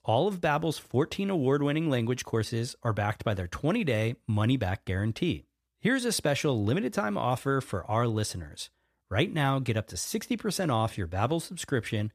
all of Babel's 14 award-winning language courses are backed by their 20-day money-back guarantee. Here's a special limited-time offer for our listeners. Right now, get up to 60% off your Babel subscription,